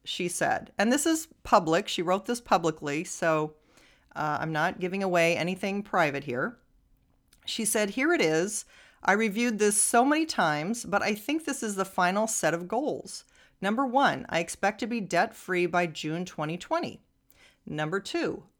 she said. And this is public. She wrote this publicly, so uh, I'm not giving away anything private here. She said, Here it is. I reviewed this so many times, but I think this is the final set of goals. Number one, I expect to be debt free by June 2020. Number two,